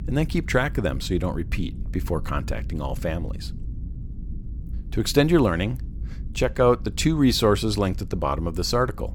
and then keep track of them so you don't repeat before contacting all families. To extend your learning, check out the two resources linked at the bottom of this article